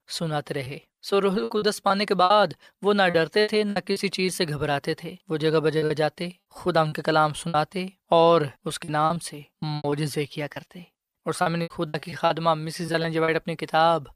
سناتے رہے سو so, روحل کو دس پانے کے بعد وہ نہ ڈرتے تھے نہ کسی چیز سے گھبراتے تھے وہ جگہ بجہ جاتے خدا ان کے کلام سناتے اور اس کے نام سے موج کیا کرتے اور سامنے خدا کی خادمہ علین اپنی کتاب